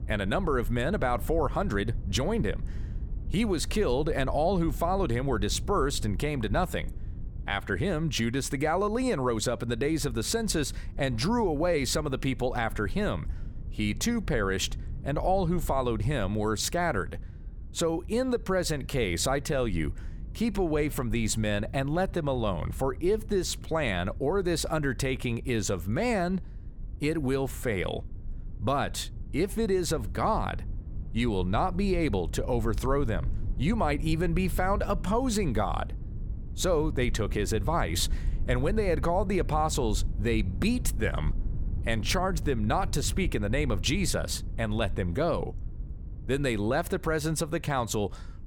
and a number of men, about four hundred, joined him. He was killed, and all who followed him were dispersed and came to nothing. After him, Judas the Galilean rose up in the days of the census and drew away some of the people after him. He too perished, and all who followed him were scattered. So, in the present case, I tell you, keep away from these men and let them alone. For if this plan or this undertaking is of man, it will fail. But if it is of God, you will not be able to overthrow them. You might even be found opposing God. So they took his advice, and when they had called the apostles, they beat them and charged them not to speak in the name of Jesus and let them go. Then they left the presence of the council,